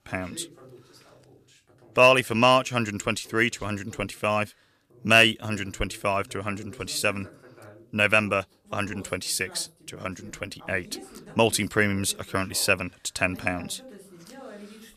pounds. Barley for March one hundred twenty-three to one hundred twenty-five, May one hundred twenty-five to one hundred twenty-seven, November one hundred twenty-six to one hundred twenty-eight. Malting premiums are currently seven to ten pounds.